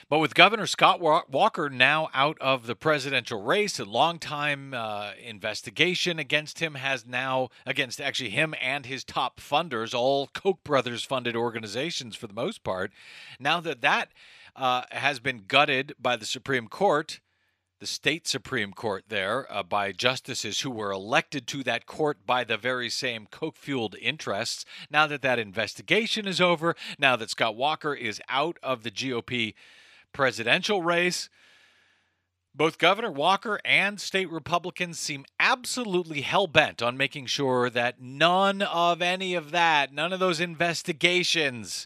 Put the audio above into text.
But with Governor Scott Walker now out of the presidential race, a long time uh, investigation against him has now, against actually him and his top funders, all Koch brothers funded organizations for the most part. Now that that uh, has been gutted by the Supreme Court, State Supreme Court, there uh, by justices who were elected to that court by the very same coke fueled interests. Now that that investigation is over, now that Scott Walker is out of the GOP presidential race, both Governor Walker and state Republicans seem absolutely hell bent on making sure that none of any of that, none of those investigations,